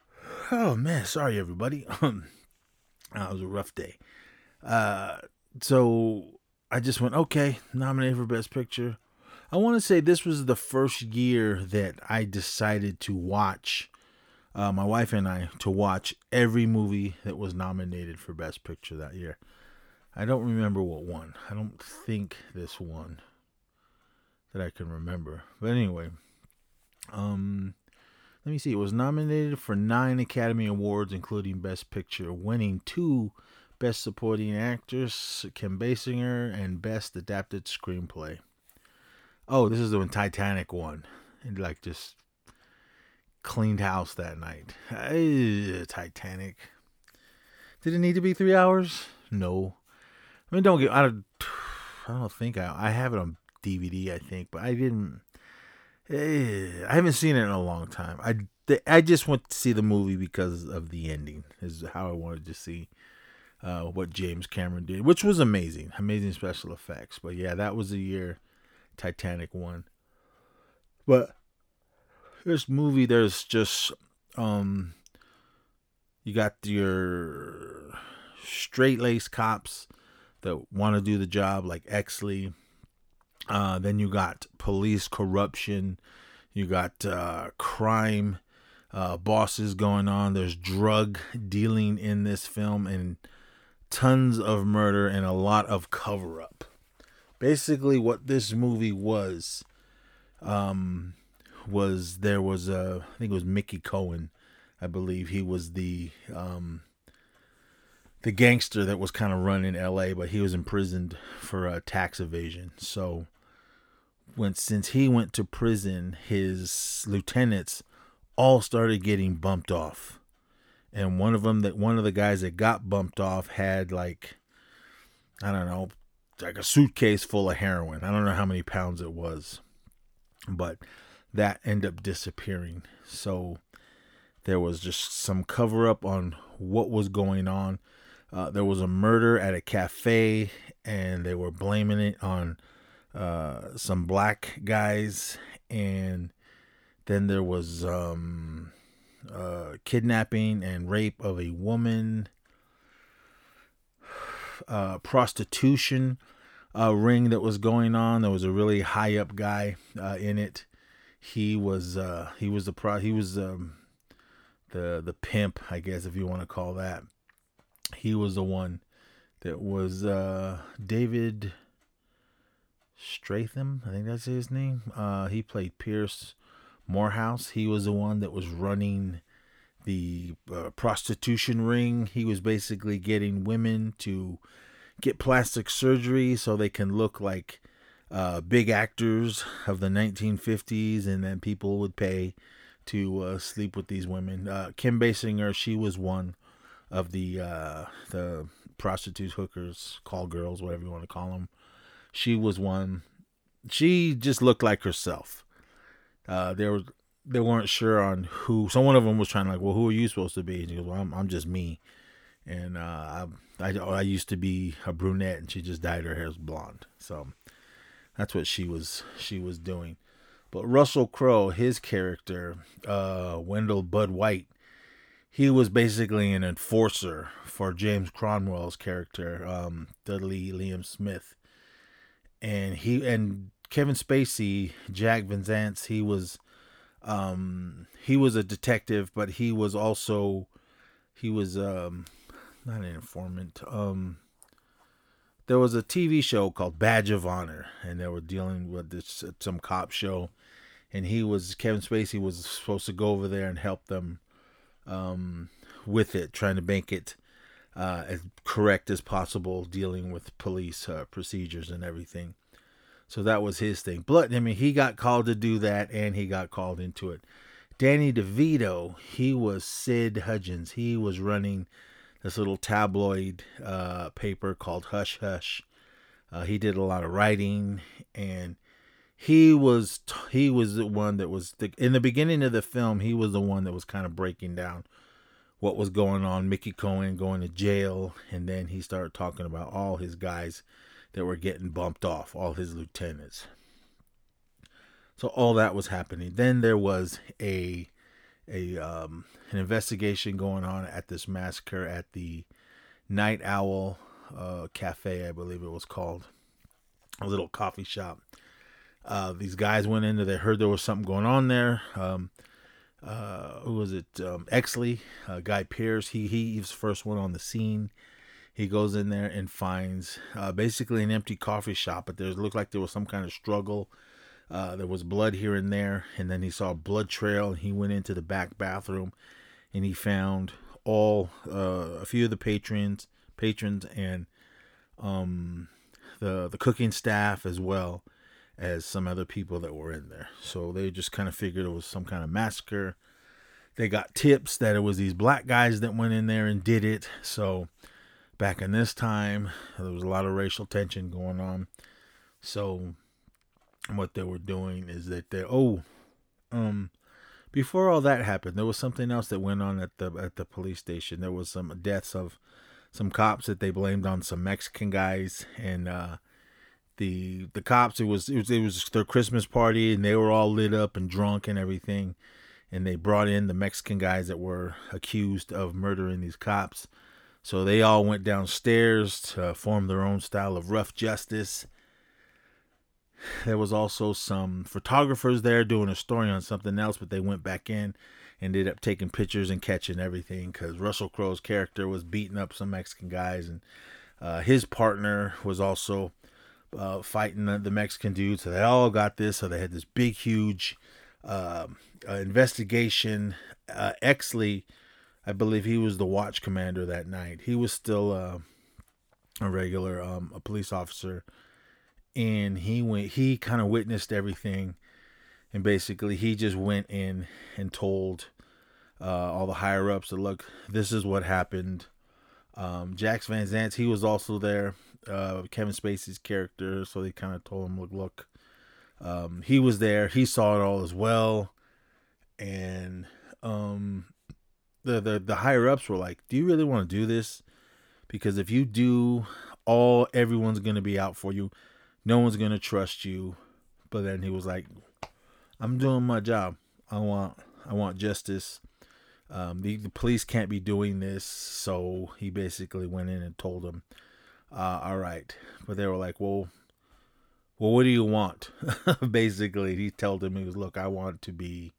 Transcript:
oh man, sorry everybody. that was a rough day. Uh, so I just went okay. Nominated for best picture. I want to say this was the first year that I decided to watch uh, my wife and I to watch every movie that was nominated for best picture that year. I don't remember what one. I don't think this one. That I can remember, but anyway, um, let me see. It was nominated for nine Academy Awards, including Best Picture, winning two Best Supporting Actress, Kim Basinger, and Best Adapted Screenplay. Oh, this is the Titanic one, and like just cleaned house that night. Titanic, did it need to be three hours? No, I mean, don't get out of I don't think I, I have it on dvd i think but i didn't eh, i haven't seen it in a long time i th- i just want to see the movie because of the ending is how i wanted to see uh, what james cameron did which was amazing amazing special effects but yeah that was the year titanic one but this movie there's just um you got your straight-laced cops that want to do the job like exley uh, then you got police corruption, you got uh, crime uh, bosses going on. There's drug dealing in this film, and tons of murder and a lot of cover up. Basically, what this movie was, um, was there was a I think it was Mickey Cohen, I believe he was the um the gangster that was kind of running L.A., but he was imprisoned for uh, tax evasion. So when since he went to prison his lieutenants all started getting bumped off and one of them that one of the guys that got bumped off had like i don't know like a suitcase full of heroin i don't know how many pounds it was but that ended up disappearing so there was just some cover up on what was going on uh, there was a murder at a cafe and they were blaming it on uh, some black guys and then there was um, uh, kidnapping and rape of a woman uh, prostitution uh, ring that was going on. There was a really high up guy uh, in it. He was uh, he was the pro he was um, the the pimp I guess if you want to call that. He was the one that was uh, David. Stratham, I think that's his name. Uh, he played Pierce Morehouse. He was the one that was running the uh, prostitution ring. He was basically getting women to get plastic surgery so they can look like uh, big actors of the 1950s, and then people would pay to uh, sleep with these women. Uh, Kim Basinger, she was one of the uh, the prostitutes, hookers, call girls, whatever you want to call them. She was one. She just looked like herself. Uh, there was they weren't sure on who. Someone of them was trying to like, well, who are you supposed to be? And she goes, well, I'm, I'm just me. And uh, I, I I used to be a brunette, and she just dyed her hair blonde. So that's what she was she was doing. But Russell Crowe, his character, uh, Wendell Bud White, he was basically an enforcer for James Cromwell's character, um, Dudley Liam Smith. And he and Kevin Spacey, Jack Van he was, um, he was a detective, but he was also, he was um, not an informant. Um, there was a TV show called Badge of Honor, and they were dealing with this, some cop show, and he was Kevin Spacey was supposed to go over there and help them um, with it, trying to make it. Uh, as correct as possible, dealing with police uh, procedures and everything. So that was his thing. But I mean, he got called to do that, and he got called into it. Danny DeVito, he was Sid Hudgens. He was running this little tabloid uh, paper called Hush Hush. Uh, he did a lot of writing, and he was t- he was the one that was the- in the beginning of the film. He was the one that was kind of breaking down what was going on Mickey Cohen going to jail and then he started talking about all his guys that were getting bumped off all his lieutenants so all that was happening then there was a a um, an investigation going on at this massacre at the Night Owl uh cafe i believe it was called a little coffee shop uh these guys went in there they heard there was something going on there um uh, who was it um, exley uh, guy pierce he he's he, the first one on the scene he goes in there and finds uh, basically an empty coffee shop but there's looked like there was some kind of struggle uh, there was blood here and there and then he saw a blood trail and he went into the back bathroom and he found all uh, a few of the patrons patrons and um, the the cooking staff as well as some other people that were in there. So they just kind of figured it was some kind of massacre. They got tips that it was these black guys that went in there and did it. So back in this time there was a lot of racial tension going on. So what they were doing is that they oh um before all that happened there was something else that went on at the at the police station. There was some deaths of some cops that they blamed on some Mexican guys and uh the, the cops it was, it was it was their christmas party and they were all lit up and drunk and everything and they brought in the mexican guys that were accused of murdering these cops so they all went downstairs to uh, form their own style of rough justice there was also some photographers there doing a story on something else but they went back in ended up taking pictures and catching everything cause russell crowe's character was beating up some mexican guys and uh, his partner was also uh, fighting the, the mexican dude, so they all got this so they had this big huge uh, investigation uh exley i believe he was the watch commander that night he was still a uh, a regular um a police officer and he went he kind of witnessed everything and basically he just went in and told uh all the higher-ups that look this is what happened um jax van zant he was also there uh kevin spacey's character so they kind of told him look look um he was there he saw it all as well and um the the, the higher ups were like do you really want to do this because if you do all everyone's gonna be out for you no one's gonna trust you but then he was like i'm doing my job i want i want justice um, the, the police can't be doing this so he basically went in and told them uh all right but they were like well well what do you want basically he told him he was look i want to be